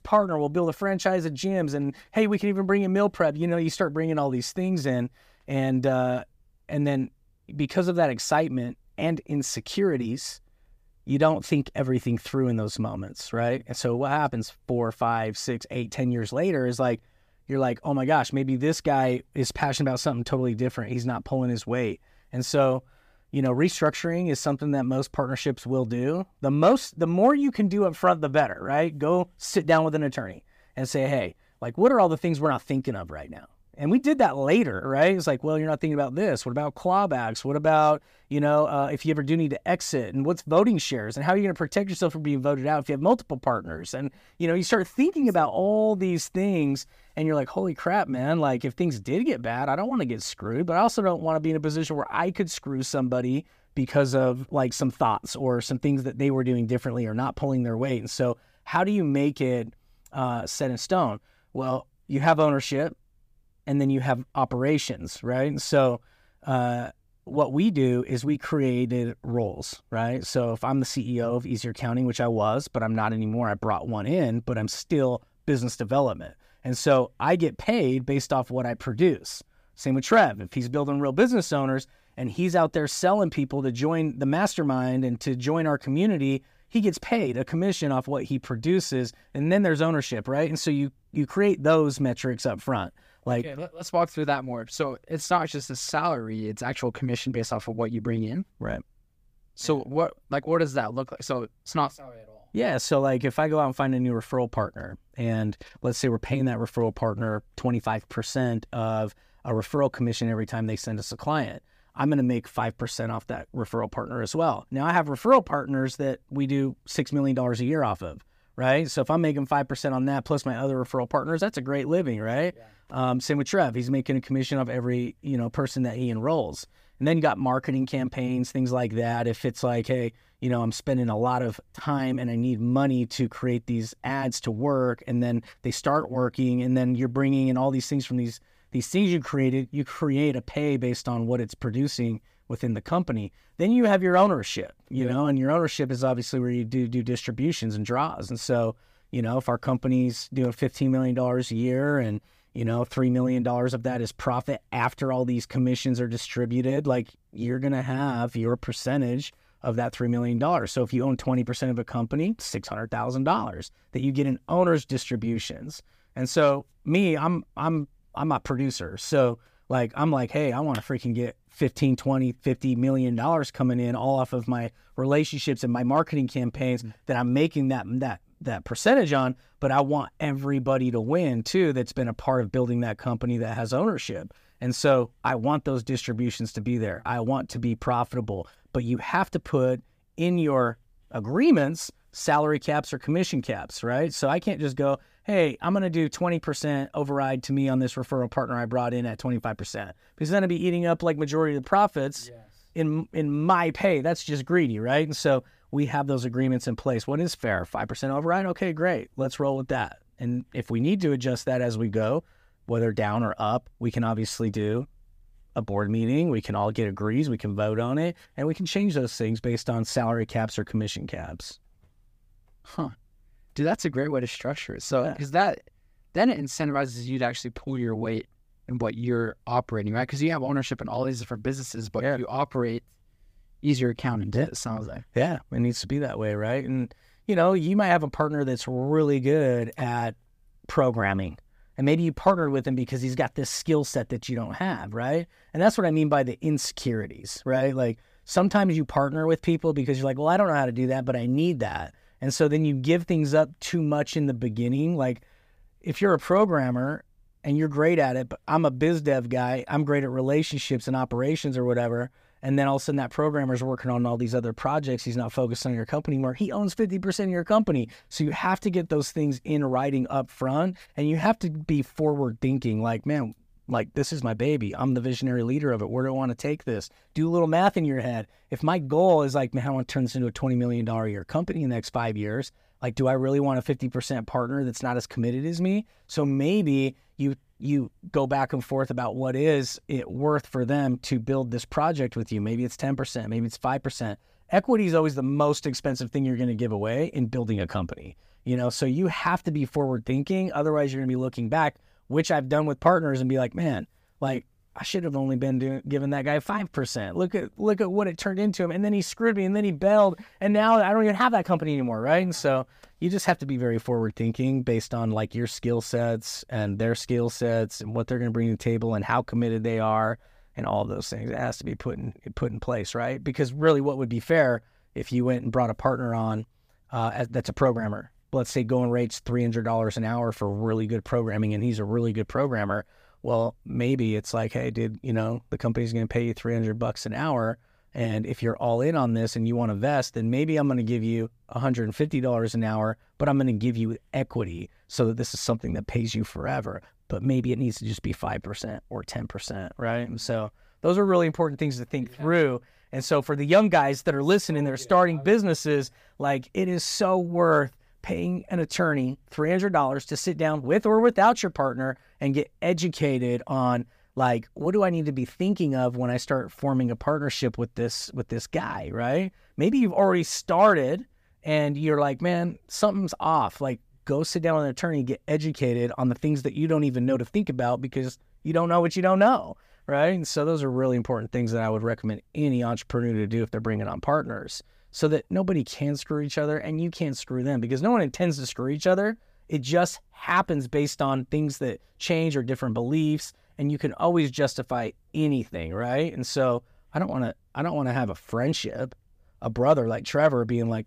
partner. We'll build a franchise of gyms, and hey, we can even bring a meal prep. You know, you start bringing all these things in, and uh, and then because of that excitement and insecurities, you don't think everything through in those moments, right? And so what happens four, five, six, eight, ten years later is like, you're like, oh my gosh, maybe this guy is passionate about something totally different. He's not pulling his weight, and so you know restructuring is something that most partnerships will do the most the more you can do up front the better right go sit down with an attorney and say hey like what are all the things we're not thinking of right now and we did that later, right? It's like, well, you're not thinking about this. What about clawbacks? What about, you know, uh, if you ever do need to exit? And what's voting shares? And how are you going to protect yourself from being voted out if you have multiple partners? And, you know, you start thinking about all these things and you're like, holy crap, man. Like, if things did get bad, I don't want to get screwed, but I also don't want to be in a position where I could screw somebody because of like some thoughts or some things that they were doing differently or not pulling their weight. And so, how do you make it uh, set in stone? Well, you have ownership. And then you have operations, right? and So, uh, what we do is we created roles, right? So, if I'm the CEO of Easier Accounting, which I was, but I'm not anymore, I brought one in, but I'm still business development, and so I get paid based off what I produce. Same with Trev, if he's building real business owners and he's out there selling people to join the mastermind and to join our community, he gets paid a commission off what he produces, and then there's ownership, right? And so you you create those metrics up front like okay, let's walk through that more so it's not just a salary it's actual commission based off of what you bring in right so yeah. what like what does that look like so it's not salary at all yeah so like if i go out and find a new referral partner and let's say we're paying that referral partner 25% of a referral commission every time they send us a client i'm going to make 5% off that referral partner as well now i have referral partners that we do 6 million dollars a year off of right so if i'm making 5% on that plus my other referral partners that's a great living right yeah. Um, same with Trev, he's making a commission of every you know person that he enrolls, and then got marketing campaigns, things like that. If it's like, hey, you know, I'm spending a lot of time and I need money to create these ads to work, and then they start working, and then you're bringing in all these things from these these things you created, you create a pay based on what it's producing within the company. Then you have your ownership, you yeah. know, and your ownership is obviously where you do do distributions and draws. And so, you know, if our company's doing fifteen million dollars a year and you know 3 million dollars of that is profit after all these commissions are distributed like you're going to have your percentage of that 3 million dollars so if you own 20% of a company $600,000 that you get in owners distributions and so me I'm I'm I'm a producer so like I'm like hey I want to freaking get 15 20 50 million dollars coming in all off of my relationships and my marketing campaigns that I'm making that that that percentage on, but I want everybody to win too, that's been a part of building that company that has ownership. And so I want those distributions to be there. I want to be profitable. But you have to put in your agreements salary caps or commission caps, right? So I can't just go, hey, I'm going to do 20% override to me on this referral partner I brought in at 25%. Because then I'd be eating up like majority of the profits yes. in in my pay. That's just greedy. Right. And so we have those agreements in place. What is fair? Five percent override. Okay, great. Let's roll with that. And if we need to adjust that as we go, whether down or up, we can obviously do a board meeting. We can all get agrees. We can vote on it, and we can change those things based on salary caps or commission caps. Huh, dude, that's a great way to structure it. So because yeah. that then it incentivizes you to actually pull your weight in what you're operating, right? Because you have ownership in all these different businesses, but yeah. you operate. Easier to count and I sounds like yeah it needs to be that way right and you know you might have a partner that's really good at programming and maybe you partner with him because he's got this skill set that you don't have right and that's what I mean by the insecurities right like sometimes you partner with people because you're like well I don't know how to do that but I need that and so then you give things up too much in the beginning like if you're a programmer and you're great at it but I'm a biz dev guy I'm great at relationships and operations or whatever. And then all of a sudden, that programmer's working on all these other projects. He's not focused on your company more. He owns 50% of your company. So you have to get those things in writing up front and you have to be forward thinking like, man, like this is my baby. I'm the visionary leader of it. Where do I want to take this? Do a little math in your head. If my goal is like, man, I want to turn this into a $20 million a year company in the next five years, like, do I really want a 50% partner that's not as committed as me? So maybe you you go back and forth about what is it worth for them to build this project with you maybe it's 10% maybe it's 5% equity is always the most expensive thing you're going to give away in building a company you know so you have to be forward thinking otherwise you're going to be looking back which i've done with partners and be like man like I should have only been doing given that guy 5%. Look at look at what it turned into him and then he screwed me and then he bailed and now I don't even have that company anymore, right? And so you just have to be very forward thinking based on like your skill sets and their skill sets and what they're going to bring to the table and how committed they are and all of those things It has to be put in put in place, right? Because really what would be fair if you went and brought a partner on uh, that's a programmer. Let's say going rates $300 an hour for really good programming and he's a really good programmer. Well, maybe it's like, hey, did you know, the company's going to pay you 300 bucks an hour. And if you're all in on this and you want to invest, then maybe I'm going to give you $150 an hour, but I'm going to give you equity so that this is something that pays you forever. But maybe it needs to just be 5% or 10%, right? And so those are really important things to think through. And so for the young guys that are listening, they're starting businesses, like it is so worth. Paying an attorney three hundred dollars to sit down with or without your partner and get educated on like what do I need to be thinking of when I start forming a partnership with this with this guy, right? Maybe you've already started and you're like, man, something's off. Like, go sit down with an attorney, and get educated on the things that you don't even know to think about because you don't know what you don't know, right? And so, those are really important things that I would recommend any entrepreneur to do if they're bringing on partners. So that nobody can screw each other and you can't screw them because no one intends to screw each other. It just happens based on things that change or different beliefs. And you can always justify anything, right? And so I don't wanna I don't wanna have a friendship, a brother like Trevor, being